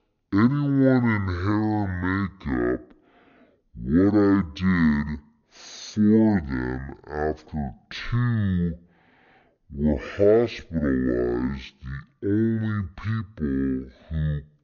anyone in hair and makeup what I did for them after two were hospitalized. The only people who